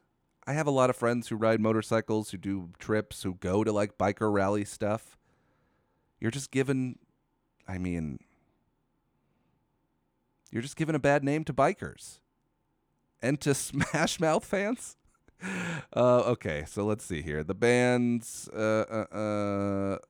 i have a lot of friends who ride motorcycles who do trips who go to like biker rally stuff you're just giving i mean you're just giving a bad name to bikers and to smash mouth fans uh okay so let's see here the band's uh,